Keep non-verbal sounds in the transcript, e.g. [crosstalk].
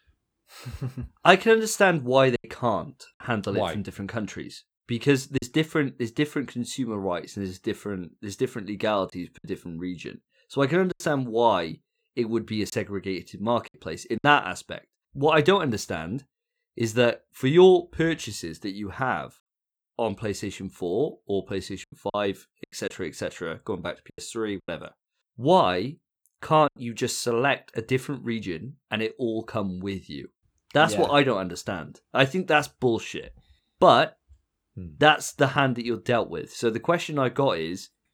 [laughs] i can understand why they can't handle it why? from different countries because there's different there's different consumer rights and there's different there's different legalities for different regions so i can understand why it would be a segregated marketplace in that aspect what i don't understand is that for your purchases that you have on PlayStation 4 or PlayStation 5, etc., cetera, etc. Cetera, going back to PS3, whatever. Why can't you just select a different region and it all come with you? That's yeah. what I don't understand. I think that's bullshit. But hmm. that's the hand that you're dealt with. So the question I got is: